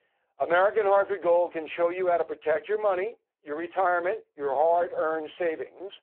American Hartford Gold can show you how to protect your money, your retirement, your hard earned savings